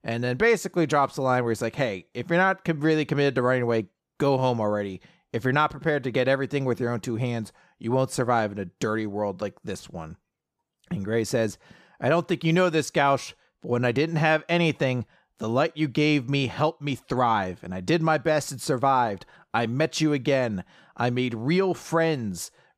And then basically drops the line where he's like, hey, if you're not co- really committed to running away, go home already. If you're not prepared to get everything with your own two hands, you won't survive in a dirty world like this one. And Grey says... I don't think you know this, Gauche, but when I didn't have anything, the light you gave me helped me thrive, and I did my best and survived. I met you again. I made real friends,